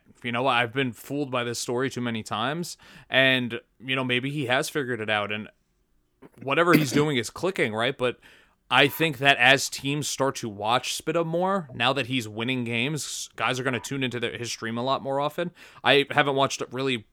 You know what? I've been fooled by this story too many times. And, you know, maybe he has figured it out and whatever he's doing is clicking, right? But I think that as teams start to watch Spittum more now that he's winning games, guys are going to tune into the, his stream a lot more often. I haven't watched really,